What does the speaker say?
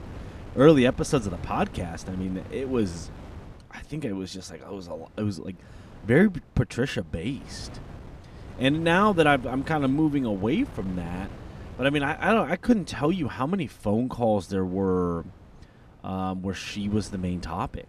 early episodes of the podcast i mean it was i think it was just like i was a it was like very patricia-based and now that I'm, I'm kind of moving away from that but i mean i, I, don't, I couldn't tell you how many phone calls there were um, where she was the main